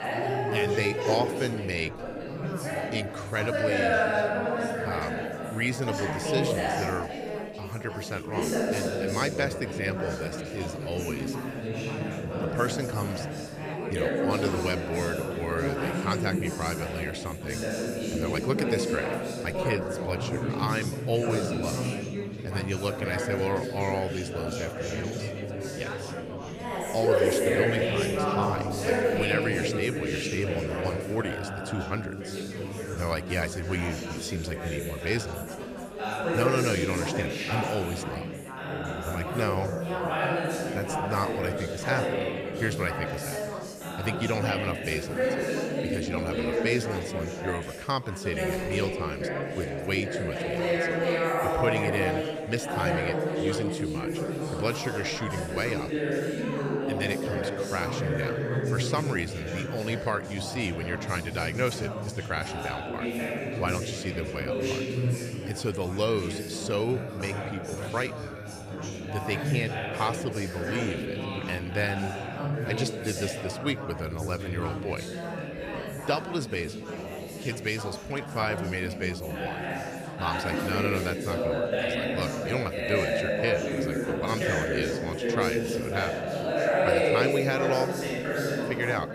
and they often make incredibly um, reasonable decisions that are 100% wrong and, and my best example of this is always a person comes you know onto the web board or they contact me privately or something and they're like look at this graph my kid's blood sugar i'm always low and then you look and i say well are, are all these lows after meals yes all of your stability time is high like whenever you're stable you're stable in the 140s the 200s and they're like yeah i said well you it seems like you need more basal insulin no no no you don't understand i'm always low and i'm like no that's not what i think is happening here's what i think is happening i think you don't have enough basal insulin because you don't have enough basal insulin, you're overcompensating at meal times with way too much meal insulin. You're putting it in, mistiming it, using too much. Your blood sugar's shooting way up and then it comes crashing down. For some reason, the only part you see when you're trying to diagnose it is the crashing down part. Why don't you see the way up part? And so the lows so make people frightened that they can't possibly believe it. And then I just did this this week with an 11-year-old boy doubled his basal kids basal's 0.5 we made his basal 1 mom's like no no no that's not gonna work i was like look you don't have to do it it's your kid i was like but what i'm telling you is why don't you try it and see what happens by the time we had it all figured out